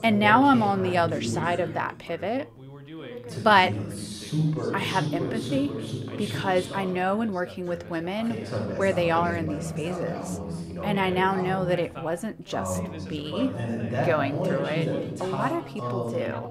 and now I'm on the other side of that pivot. But I have empathy because I know in working with women where they are in these phases. And I now know that it wasn't just me going through it. A lot of people do.